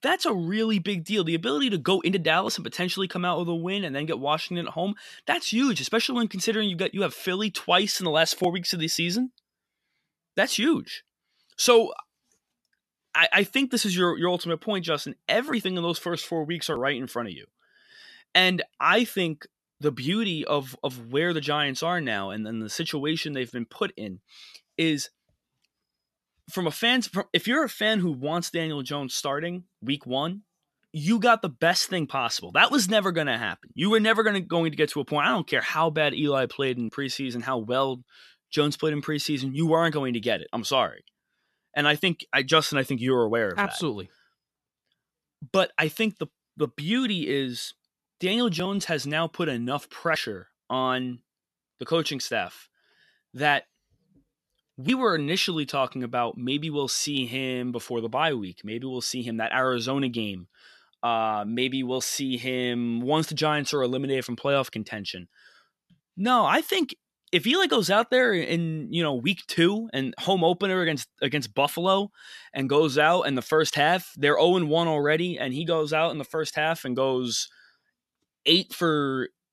that's a really big deal. The ability to go into Dallas and potentially come out with a win and then get Washington at home, that's huge, especially when considering you've got you have Philly twice in the last four weeks of the season. That's huge. So I, I think this is your your ultimate point, Justin. Everything in those first four weeks are right in front of you. And I think the beauty of of where the Giants are now and then the situation they've been put in is from a fan if you're a fan who wants daniel jones starting week one you got the best thing possible that was never going to happen you were never gonna, going to get to a point i don't care how bad eli played in preseason how well jones played in preseason you weren't going to get it i'm sorry and i think i justin i think you're aware of absolutely. that absolutely but i think the, the beauty is daniel jones has now put enough pressure on the coaching staff that we were initially talking about maybe we'll see him before the bye week. Maybe we'll see him that Arizona game. Uh, maybe we'll see him once the Giants are eliminated from playoff contention. No, I think if Eli goes out there in you know week two and home opener against against Buffalo and goes out in the first half, they're zero one already, and he goes out in the first half and goes eight for